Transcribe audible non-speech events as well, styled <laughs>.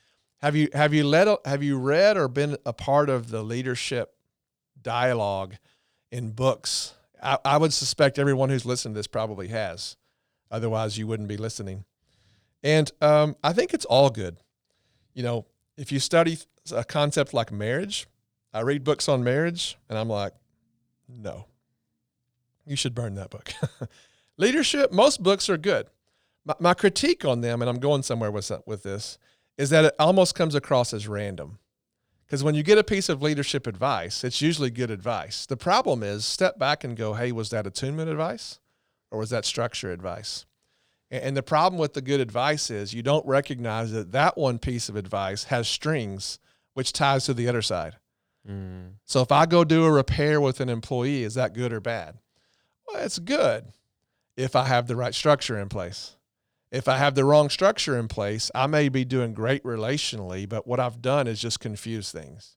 have you have you, led, have you read or been a part of the leadership dialogue in books? I, I would suspect everyone who's listened to this probably has, otherwise you wouldn't be listening. And um, I think it's all good. You know, if you study a concept like marriage, I read books on marriage, and I'm like, no, you should burn that book. <laughs> Leadership, most books are good. My, my critique on them, and I'm going somewhere with, with this, is that it almost comes across as random. Because when you get a piece of leadership advice, it's usually good advice. The problem is, step back and go, hey, was that attunement advice or was that structure advice? And, and the problem with the good advice is you don't recognize that that one piece of advice has strings which ties to the other side. Mm. So if I go do a repair with an employee, is that good or bad? Well, it's good if i have the right structure in place, if i have the wrong structure in place, i may be doing great relationally, but what i've done is just confuse things.